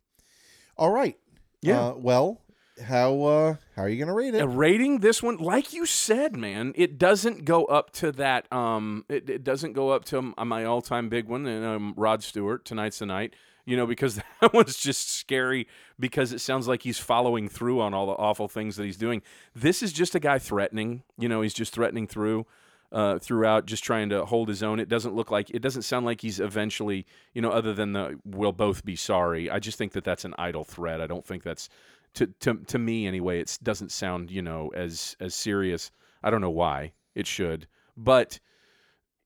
all right yeah uh, well how uh how are you gonna rate it A rating this one like you said man it doesn't go up to that um it, it doesn't go up to my all-time big one and i um, rod stewart tonight's the night you know, because that was just scary because it sounds like he's following through on all the awful things that he's doing. This is just a guy threatening. You know, he's just threatening through, uh, throughout, just trying to hold his own. It doesn't look like, it doesn't sound like he's eventually, you know, other than the, we'll both be sorry. I just think that that's an idle threat. I don't think that's, to, to, to me anyway, it doesn't sound, you know, as, as serious. I don't know why it should, but